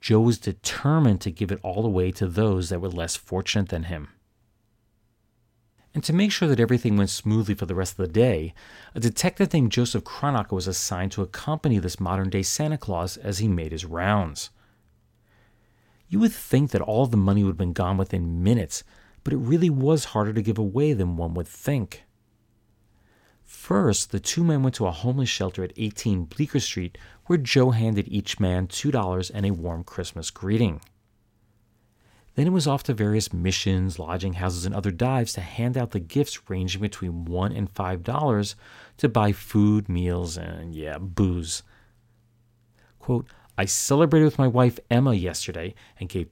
Joe was determined to give it all away to those that were less fortunate than him. And to make sure that everything went smoothly for the rest of the day, a detective named Joseph Cronacher was assigned to accompany this modern day Santa Claus as he made his rounds. You would think that all of the money would have been gone within minutes, but it really was harder to give away than one would think. First, the two men went to a homeless shelter at 18 Bleecker Street where joe handed each man two dollars and a warm christmas greeting then it was off to various missions lodging houses and other dives to hand out the gifts ranging between one and five dollars to buy food meals and yeah booze. Quote, i celebrated with my wife emma yesterday and gave